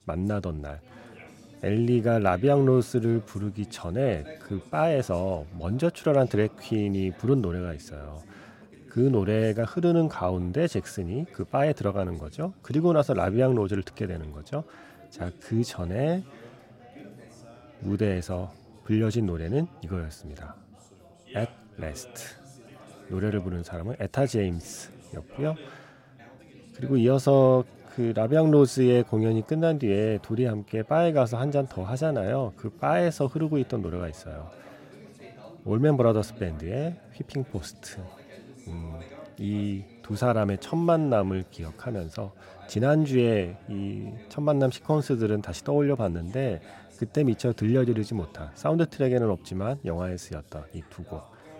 만나던 날 엘리가 라비앙 로즈를 부르기 전에 그 바에서 먼저 출연한 드래크퀸이 부른 노래가 있어요. 그 노래가 흐르는 가운데 잭슨이 그 바에 들어가는 거죠. 그리고 나서 라비앙 로즈를 듣게 되는 거죠. 자, 그 전에 무대에서 불려진 노래는 이거였습니다. At Last. 노래를 부르는 사람은 에타 제임스였고요. 그리고 이어서 그 라비앙 로즈의 공연이 끝난 뒤에 둘이 함께 바에 가서 한잔더 하잖아요. 그 바에서 흐르고 있던 노래가 있어요. 올맨 브라더스 밴드의 휘핑 포스트. 음, 이두 사람의 첫 만남을 기억하면서 지난 주에 이첫 만남 시퀀스들은 다시 떠올려 봤는데 그때 미처 들려주지 못한 사운드 트랙에는 없지만 영화에 쓰였던 이두